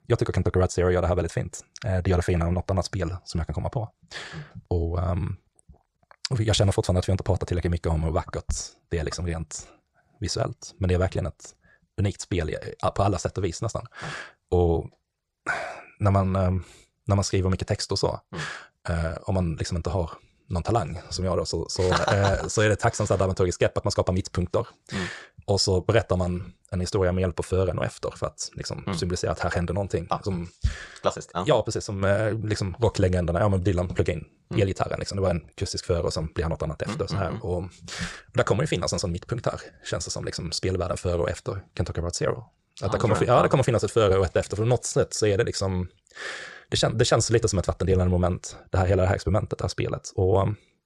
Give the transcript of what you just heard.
jag tycker Kentorat Zero gör det här väldigt fint. Uh, det gör det fina om något annat spel som jag kan komma på. Mm. Och, um, och jag känner fortfarande att vi inte pratat tillräckligt mycket om hur vackert det är liksom rent visuellt. Men det är verkligen ett unikt spel på alla sätt och vis nästan. Mm. Och- när man, när man skriver mycket text och så. Om mm. man liksom inte har någon talang som jag då. Så, så, så är det ett tacksamt, där man Skepp, Att man skapar mittpunkter. Mm. Och så berättar man en historia med hjälp av före och efter. För att liksom, mm. symbolisera att här händer någonting. Ja. Som, Klassiskt. Ja. ja, precis. Som liksom, rocklegenderna. Ja, men Dylan, en in elgitarren, liksom. Det var en kustisk före och som blir han något annat efter. Mm, så här. Mm, och, mm. och där kommer ju finnas en sån mittpunkt här, känns det som. Liksom spelvärlden före och efter kan talk about zero. Att ah, det f- f- ja, ja, det kommer finnas ett före och ett efter. För på något sätt så är det liksom, det, kän- det känns lite som ett vattendelande moment, det här hela det här experimentet, det här spelet. Och um,